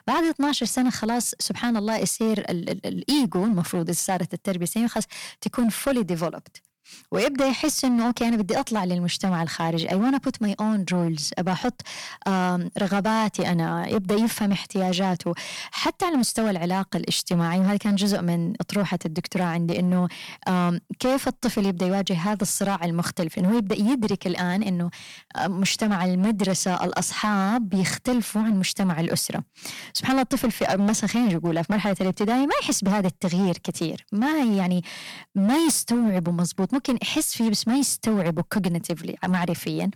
بعد 12 سنة خلاص سبحان الله يصير الإيجو المفروض صارت التربية يصير خلاص تكون فولي ديفولوبت ويبدا يحس انه اوكي انا بدي اطلع للمجتمع الخارجي اي ونا بوت ماي اون رولز ابى رغباتي انا يبدا يفهم احتياجاته حتى على مستوى العلاقه الاجتماعيه وهذا كان جزء من اطروحه الدكتوراه عندي انه كيف الطفل يبدا يواجه هذا الصراع المختلف انه هو يبدا يدرك الان انه مجتمع المدرسه الاصحاب بيختلفوا عن مجتمع الاسره سبحان الله الطفل في مثلا خلينا في مرحله الابتدائي ما يحس بهذا التغيير كثير ما يعني ما يستوعبه مزبوط ممكن يحس فيه بس ما يستوعبه كوجنيتيفلي معرفيا